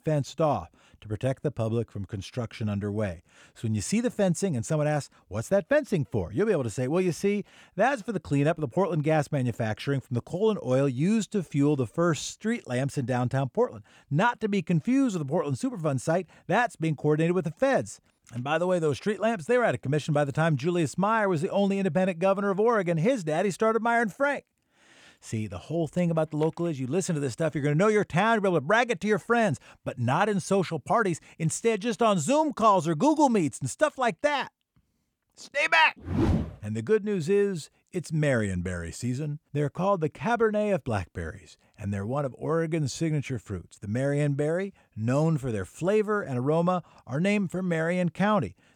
fenced off to protect the public from construction underway. So, when you see the fencing and someone asks, What's that fencing for? you'll be able to say, Well, you see, that's for the cleanup of the Portland gas manufacturing from the coal and oil used to fuel the first street lamps in downtown Portland. Not to be confused with the Portland Superfund site, that's being coordinated with the feds. And by the way, those street lamps, they were out of commission by the time Julius Meyer was the only independent governor of Oregon. His daddy started Meyer and Frank. See, the whole thing about the local is you listen to this stuff, you're going to know your town, you are be able to brag it to your friends, but not in social parties. Instead, just on Zoom calls or Google Meets and stuff like that. Stay back! And the good news is. It's Marionberry season. They're called the Cabernet of Blackberries, and they're one of Oregon's signature fruits. The Marionberry, known for their flavor and aroma, are named for Marion County.